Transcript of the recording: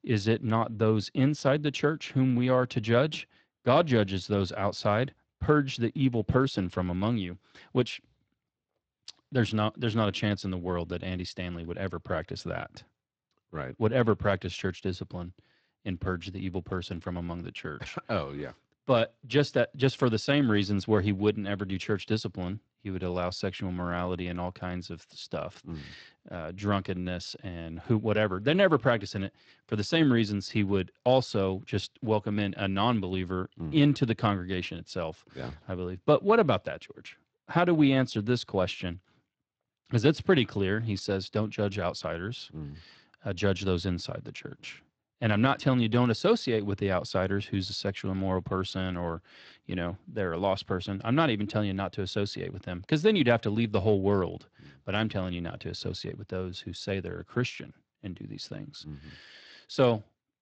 is it not those inside the church whom we are to judge god judges those outside purge the evil person from among you which there's not there's not a chance in the world that andy stanley would ever practice that Right, whatever practice church discipline and purge the evil person from among the church. oh yeah, but just that, just for the same reasons, where he wouldn't ever do church discipline, he would allow sexual morality and all kinds of th- stuff, mm. uh, drunkenness and who, whatever. They're never practicing it for the same reasons. He would also just welcome in a non-believer mm. into the congregation itself. Yeah, I believe. But what about that, George? How do we answer this question? Because it's pretty clear. He says, "Don't judge outsiders." Mm. Uh, judge those inside the church. And I'm not telling you don't associate with the outsiders who's a sexual immoral person or, you know, they're a lost person. I'm not even telling you not to associate with them because then you'd have to leave the whole world. But I'm telling you not to associate with those who say they're a Christian and do these things. Mm-hmm. So